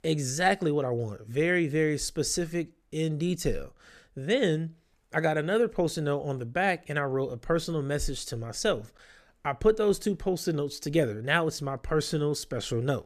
exactly what I want, very, very specific in detail. Then I got another post it note on the back and I wrote a personal message to myself. I put those two post it notes together. Now it's my personal special